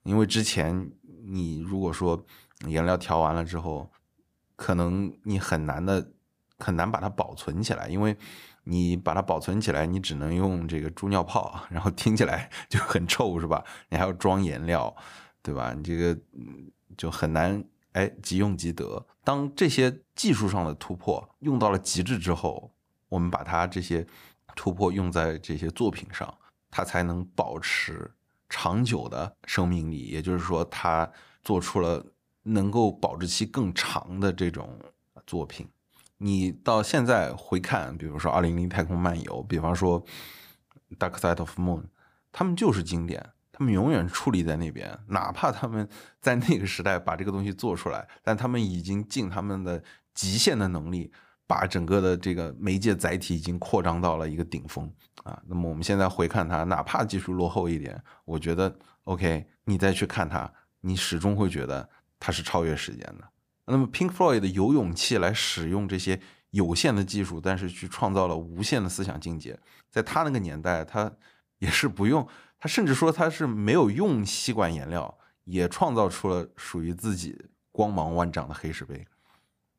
因为之前你如果说颜料调完了之后，可能你很难的很难把它保存起来，因为你把它保存起来，你只能用这个猪尿泡，然后听起来就很臭，是吧？你还要装颜料，对吧？你这个就很难。哎，即用即得。当这些技术上的突破用到了极致之后，我们把它这些突破用在这些作品上，它才能保持长久的生命力。也就是说，它做出了能够保质期更长的这种作品。你到现在回看，比如说《二零零太空漫游》，比方说《Dark Side of Moon》，他们就是经典。他们永远矗立在那边，哪怕他们在那个时代把这个东西做出来，但他们已经尽他们的极限的能力，把整个的这个媒介载体已经扩张到了一个顶峰啊。那么我们现在回看它，哪怕技术落后一点，我觉得 OK，你再去看它，你始终会觉得它是超越时间的。那么 Pink Floyd 有勇气来使用这些有限的技术，但是去创造了无限的思想境界。在他那个年代，他也是不用。他甚至说他是没有用吸管颜料，也创造出了属于自己光芒万丈的黑石碑